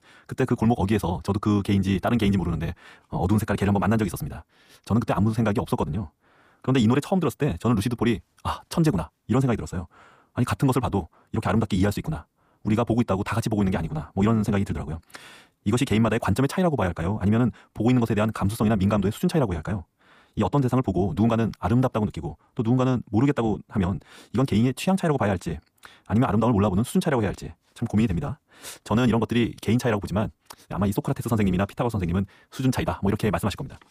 그때 그 골목 어귀에서 저도 그 개인지 다른 개인지 모르는데 어두운 색깔의 개를 한번 만난 적이 있었습니다. 저는 그때 아무 생각이 없었거든요. 그런데 이 노래 처음 들었을 때 저는 루시드 폴이 아 천재구나 이런 생각이 들었어요. 아니 같은 것을 봐도 이렇게 아름답게 이해할 수 있구나 우리가 보고 있다고 다 같이 보고 있는 게 아니구나 뭐 이런 생각이 들더라고요. 이것이 개인마다의 관점의 차이라고 봐야 할까요? 아니면은 보고 있는 것에 대한 감수성이나 민감도의 수준 차이라고 해야 할까요? 이 어떤 대상을 보고 누군가는 아름답다고 느끼고 또 누군가는 모르겠다고 하면 이건 개인의 취향 차이라고 봐야 할지 아니면 아름다움을 몰라보는 수준 차이라고 해야 할지 참 고민이 됩니다. 저는 이런 것들이 개인 차이라고 보지만 아마 이 소크라테스 선생님이나 피타고라스 선생님은 수준 차이다. 뭐 이렇게 말씀하실 겁니다.